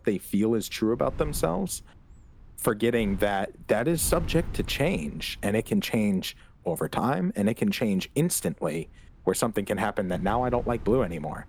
they feel is true about themselves. Forgetting that that is subject to change and it can change over time and it can change instantly, where something can happen that now I don't like blue anymore.